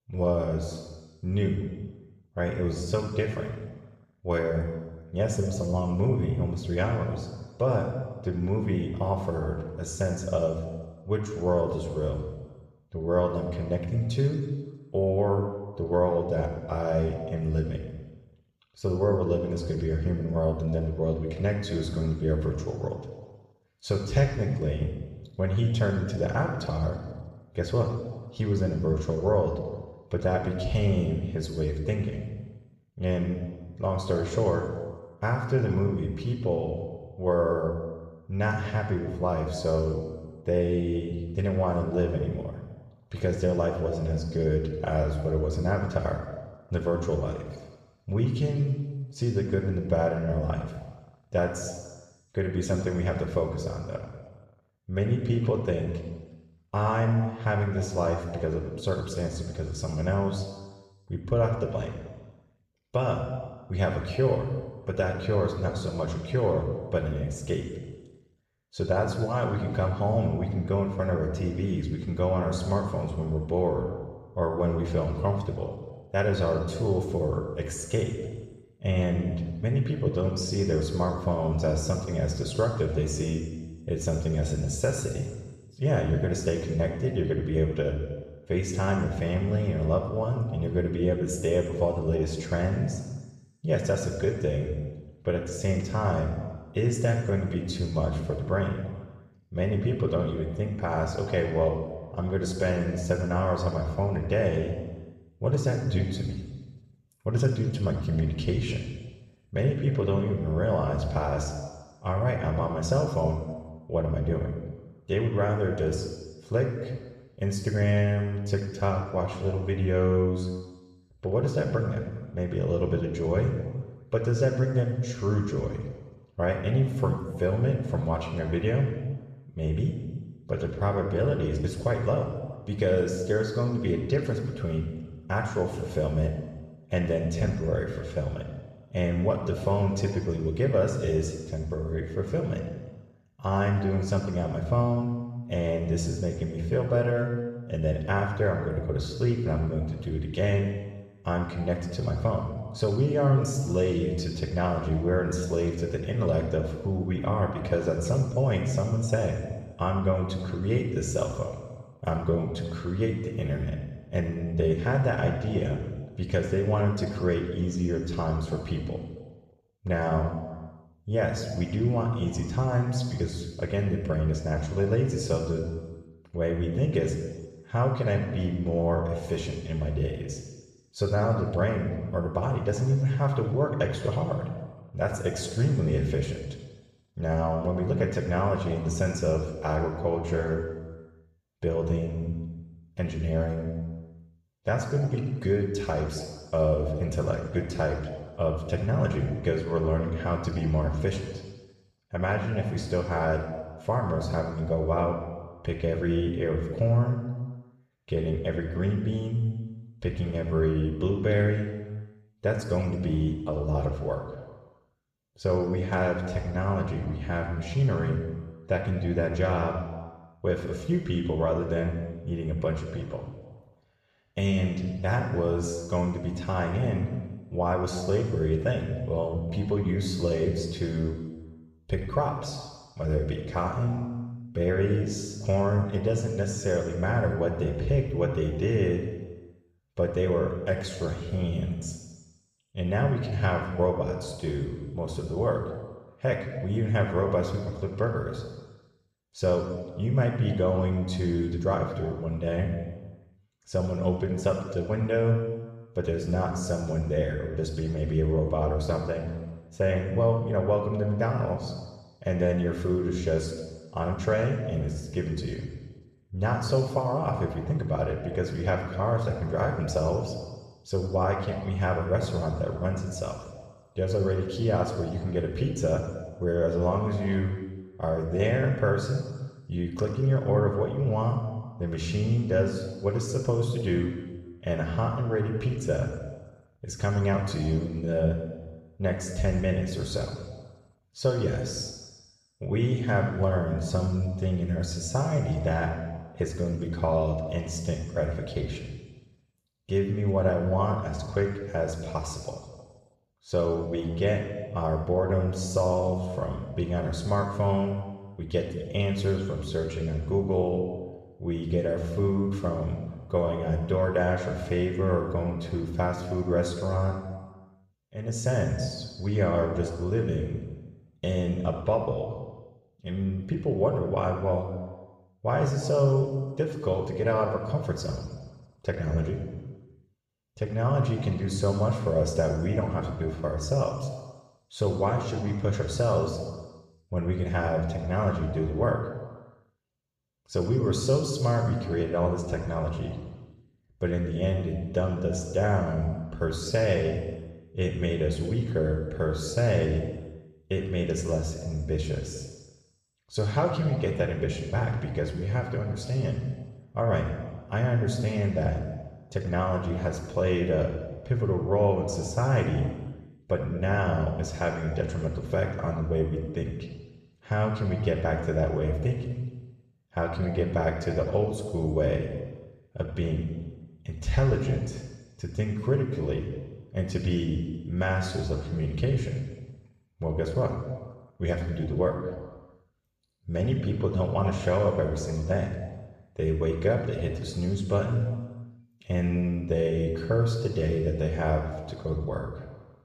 was new, right? It was so different. Where, yes, it was a long movie, almost three hours, but the movie offered a sense of which world is real the world I'm connecting to or the world that I am living. So, the world we're living is going to be our human world, and then the world we connect to is going to be our virtual world. So, technically, when he turned into the avatar, guess what? He was in a virtual world. But that became his way of thinking. And long story short, after the movie, people were not happy with life. So they didn't want to live anymore because their life wasn't as good as what it was in Avatar, the virtual life. We can see the good and the bad in our life. That's going to be something we have to focus on, though. Many people think. I'm having this life because of circumstances because of someone else. We put off the blame. But we have a cure, but that cure is not so much a cure, but an escape. So that's why we can come home and we can go in front of our TVs, we can go on our smartphones when we're bored or when we feel uncomfortable. That is our tool for escape. And many people don't see their smartphones as something as destructive, they see it something as a necessity. Yeah, you're going to stay connected. You're going to be able to FaceTime your family and your loved ones, and you're going to be able to stay up with all the latest trends. Yes, that's a good thing. But at the same time, is that going to be too much for the brain? Many people don't even think past, okay, well, I'm going to spend seven hours on my phone a day. What does that do to me? What does that do to my communication? Many people don't even realize past, all right, I'm on my cell phone. What am I doing? They would rather just flick Instagram, TikTok, watch little videos. But what does that bring them? Maybe a little bit of joy. But does that bring them true joy, right? Any fulfillment from watching a video? Maybe. But the probability is quite low because there's going to be a difference between actual fulfillment and then temporary fulfillment. And what the phone typically will give us is temporary fulfillment. I'm doing something on my phone and this is making me feel better. And then after I'm going to go to sleep and I'm going to do it again, I'm connected to my phone. So we are enslaved to technology. We're enslaved to the intellect of who we are because at some point someone said, I'm going to create this cell phone. I'm going to create the internet. And they had that idea because they wanted to create easier times for people. Now, Yes, we do want easy times because again the brain is naturally lazy so the way we think is how can I be more efficient in my days so now the brain or the body doesn't even have to work extra hard that's extremely efficient now when we look at technology in the sense of agriculture building engineering that's going to be good types of intellect good type of technology because we're learning how to be more efficient. Imagine if we still had farmers having to go out, pick every ear of corn, getting every green bean, picking every blueberry. That's going to be a lot of work. So we have technology, we have machinery that can do that job with a few people rather than needing a bunch of people. And that was going to be tying in why was slavery a thing? Well, people use slaves to pick crops, whether it be cotton, berries, corn. It doesn't necessarily matter what they picked, what they did, but they were extra hands. And now we can have robots do most of the work. Heck, we even have robots who can flip burgers. So you might be going to the drive thru one day, someone opens up the window. But there's not someone there. It would just be maybe a robot or something saying, Well, you know, welcome to McDonald's. And then your food is just on a tray and it's given to you. Not so far off if we think about it, because we have cars that can drive themselves. So why can't we have a restaurant that runs itself? There's already kiosks where you can get a pizza, where as long as you are there in person, you click in your order of what you want, the machine does what it's supposed to do. And a hot and ready pizza is coming out to you in the next 10 minutes or so. So, yes, we have learned something in our society that is going to be called instant gratification. Give me what I want as quick as possible. So, we get our boredom solved from being on our smartphone, we get the answers from searching on Google, we get our food from going on DoorDash or Favor or going to fast food restaurant in a sense we are just living in a bubble and people wonder why well why is it so difficult to get out of our comfort zone technology technology can do so much for us that we don't have to do for ourselves so why should we push ourselves when we can have technology do the work so we were so smart, we created all this technology, but in the end it dumbed us down, per se, it made us weaker, per se, it made us less ambitious. So how can we get that ambition back because we have to understand. All right, I understand that technology has played a pivotal role in society, but now is having a detrimental effect on the way we think. How can we get back to that way of thinking? How can we get back to the old school way of being intelligent, to think critically and to be masters of communication? Well, guess what? We have to do the work. Many people don't want to show up every single day. They wake up, they hit the snooze button and they curse the day that they have to go to work.